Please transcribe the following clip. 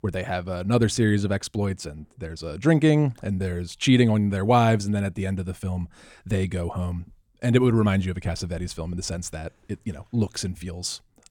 they have uh, another series of exploits and there's a uh, drinking and there's cheating on their wives and then at the end of the film they go home and it would remind you of a Cassavetes film in the sense that it you know looks and feels